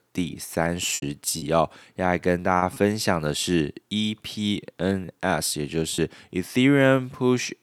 第三十集哦。要来跟大家分享的是 EPNS，也就是 Ethereum Push